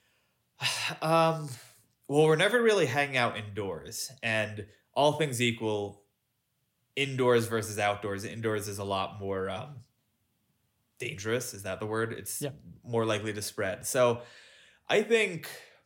Um, well, we're never really hanging out indoors, and all things equal, indoors versus outdoors, indoors is a lot more. Um, Dangerous, is that the word? It's yeah. more likely to spread. So I think